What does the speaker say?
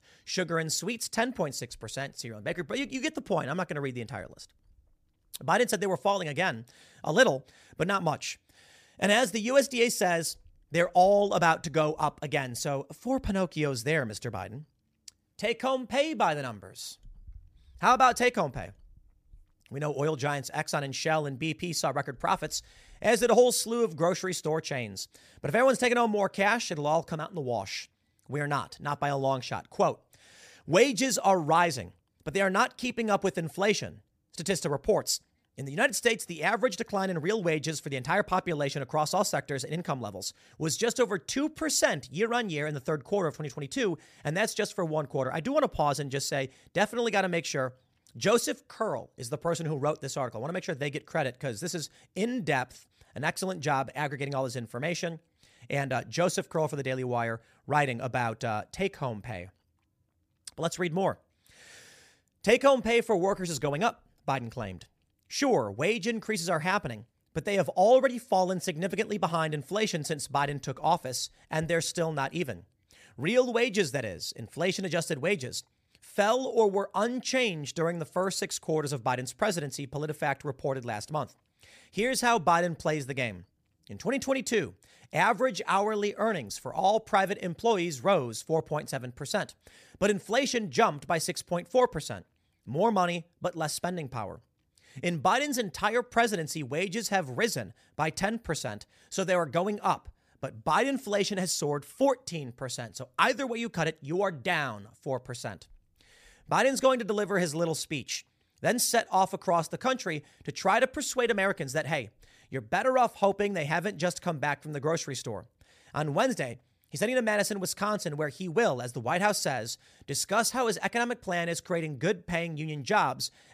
Sugar and sweets, 10.6%. Cereal and bakery. But you, you get the point. I'm not going to read the entire list. Biden said they were falling again a little, but not much. And as the USDA says, they're all about to go up again. So four Pinocchios there, Mr. Biden. Take home pay by the numbers. How about take home pay? We know oil giants Exxon and Shell and BP saw record profits, as did a whole slew of grocery store chains. But if everyone's taking on more cash, it'll all come out in the wash. We are not, not by a long shot. Quote, wages are rising, but they are not keeping up with inflation, Statista reports. In the United States, the average decline in real wages for the entire population across all sectors and income levels was just over 2% year on year in the third quarter of 2022, and that's just for one quarter. I do want to pause and just say definitely got to make sure. Joseph Curl is the person who wrote this article. I want to make sure they get credit because this is in depth, an excellent job aggregating all this information. And uh, Joseph Curl for the Daily Wire writing about uh, take home pay. But let's read more. Take home pay for workers is going up, Biden claimed. Sure, wage increases are happening, but they have already fallen significantly behind inflation since Biden took office, and they're still not even. Real wages, that is, inflation adjusted wages. Fell or were unchanged during the first six quarters of Biden's presidency, PolitiFact reported last month. Here's how Biden plays the game. In 2022, average hourly earnings for all private employees rose 4.7%, but inflation jumped by 6.4%. More money, but less spending power. In Biden's entire presidency, wages have risen by 10%, so they are going up, but Biden inflation has soared 14%, so either way you cut it, you are down 4%. Biden's going to deliver his little speech, then set off across the country to try to persuade Americans that, hey, you're better off hoping they haven't just come back from the grocery store. On Wednesday, he's heading to Madison, Wisconsin, where he will, as the White House says, discuss how his economic plan is creating good paying union jobs